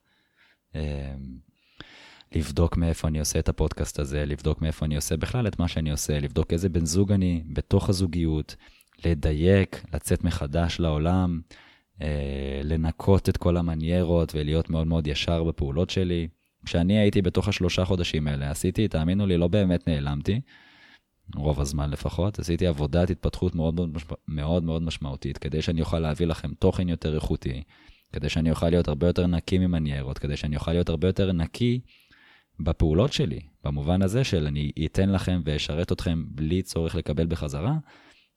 לבדוק מאיפה אני עושה את הפודקאסט הזה, לבדוק מאיפה אני עושה בכלל את מה שאני עושה, לבדוק איזה בן זוג אני, בתוך הזוגיות, לדייק, לצאת מחדש לעולם, אה, לנקות את כל המניירות ולהיות מאוד מאוד ישר בפעולות שלי. כשאני הייתי בתוך השלושה חודשים האלה, עשיתי, תאמינו לי, לא באמת נעלמתי, רוב הזמן לפחות, עשיתי עבודת התפתחות מאוד מאוד, מאוד משמעותית, כדי שאני אוכל להביא לכם תוכן יותר איכותי, כדי שאני אוכל להיות הרבה יותר נקי ממניירות, כדי שאני אוכל להיות הרבה יותר נקי, בפעולות שלי, במובן הזה של אני אתן לכם ואשרת אתכם בלי צורך לקבל בחזרה